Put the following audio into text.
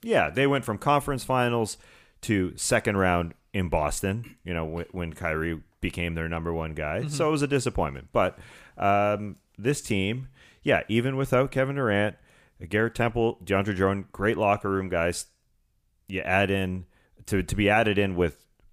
Yeah. They went from conference finals to second round in Boston, you know, when, when Kyrie became their number one guy. Mm-hmm. So it was a disappointment. But um, this team, yeah, even without Kevin Durant, Garrett Temple, DeAndre Jordan, great locker room guys. You add in to, to be added in with